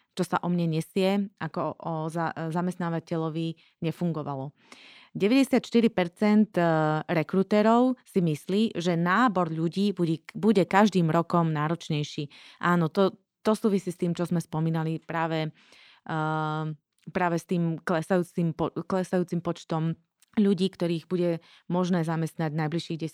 čo sa o mne nesie, ako o za, zamestnávateľovi, nefungovalo. 94% rekrúterov si myslí, že nábor ľudí bude, bude každým rokom náročnejší. Áno, to, to súvisí s tým, čo sme spomínali práve, práve s tým klesajúcim, klesajúcim počtom ľudí, ktorých bude možné zamestnať najbližších